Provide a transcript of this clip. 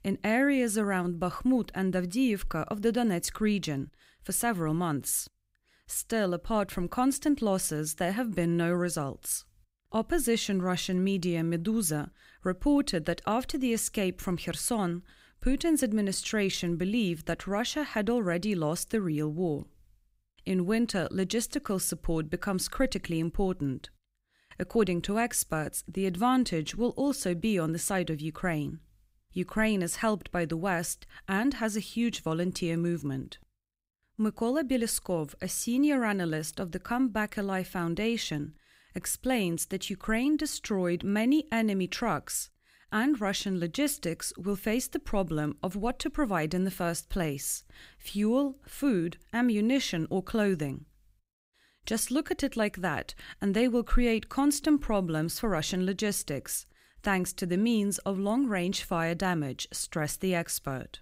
in areas around Bakhmut and Avdiivka of the Donetsk region for several months. Still apart from constant losses, there have been no results. Opposition Russian media Meduza reported that after the escape from Kherson, Putin's administration believed that Russia had already lost the real war. In winter, logistical support becomes critically important. According to experts, the advantage will also be on the side of Ukraine. Ukraine is helped by the West and has a huge volunteer movement. Mykola Biliskov, a senior analyst of the Come Back Alive Foundation, explains that Ukraine destroyed many enemy trucks and russian logistics will face the problem of what to provide in the first place fuel food ammunition or clothing just look at it like that and they will create constant problems for russian logistics thanks to the means of long-range fire damage stressed the expert.